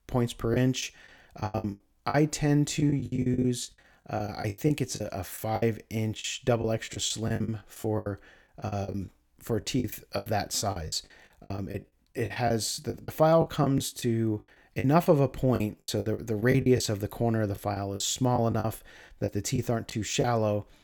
points per inch um, i tend to use uh, i think it's a, a five inch double extra slim for um, for teeth of that size um, it, it has the, the file comes to Enough of a point so the the radius of the corner of the file is small enough that the teeth aren't too shallow,